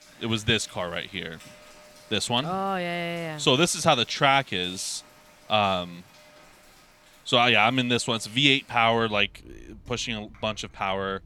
it was this car right here. This one, oh, yeah, yeah, yeah. So, this is how the track is. Um, so, yeah, I'm in this one, it's V8 power, like pushing a bunch of power.